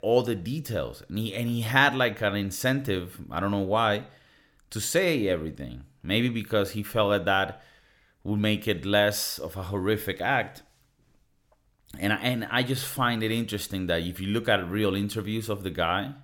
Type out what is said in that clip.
all the details, and he and he had like an incentive. I don't know why to say everything. Maybe because he felt that, that would make it less of a horrific act. And I, and I just find it interesting that if you look at real interviews of the guy.